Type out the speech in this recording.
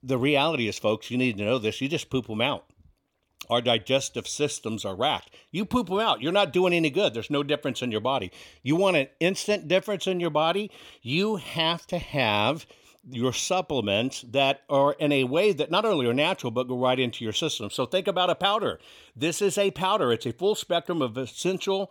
The reality is, folks, you need to know this. You just poop them out. Our digestive systems are racked. You poop them out, you're not doing any good. There's no difference in your body. You want an instant difference in your body? You have to have your supplements that are in a way that not only are natural, but go right into your system. So think about a powder. This is a powder, it's a full spectrum of essential